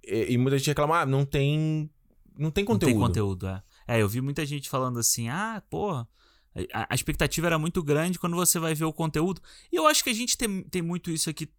e, e muita gente reclama: Ah, não tem. Não tem conteúdo. Não tem conteúdo é. É, eu vi muita gente falando assim, ah, porra, a, a expectativa era muito grande quando você vai ver o conteúdo. E eu acho que a gente tem, tem muito isso aqui,